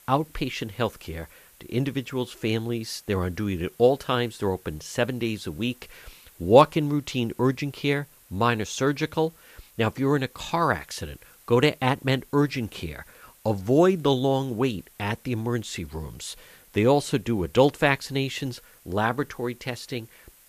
outpatient health care to individuals families they're on duty at all times they're open seven days a week walk-in routine urgent care minor surgical now if you're in a car accident go to atmed urgent care avoid the long wait at the emergency rooms they also do adult vaccinations laboratory testing